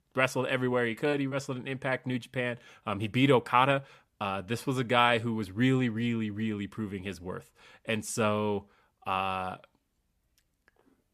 wrestled everywhere he could, he wrestled in Impact New Japan, um, he beat Okada. Uh, this was a guy who was really, really, really proving his worth. And so,